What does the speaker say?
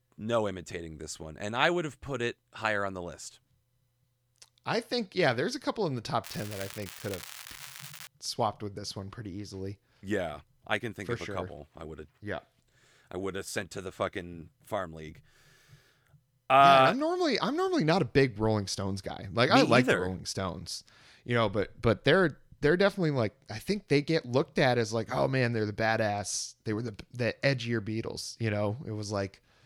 no imitating this one, and I would have put it higher on the list. I think, yeah, there's a couple in the top ten that I think could have swapped with this one pretty easily. Yeah, I can think For of sure. a couple. I would have. Yeah, I would have sent to the fucking farm league. Uh, Man, I'm normally I'm normally not a big Rolling Stones guy. Like me I like either. the Rolling Stones, you know, but but they're they're definitely like i think they get looked at as like oh man they're the badass they were the, the edgier beatles you know it was like